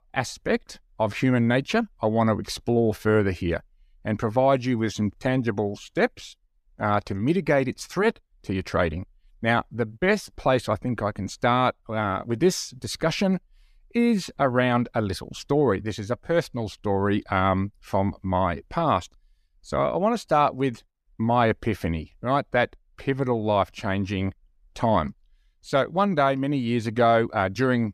aspect of human nature I want to explore further here and provide you with some tangible steps uh, to mitigate its threat to your trading. Now, the best place I think I can start uh, with this discussion. Is around a little story. This is a personal story um, from my past. So I want to start with my epiphany, right? That pivotal life changing time. So one day, many years ago, uh, during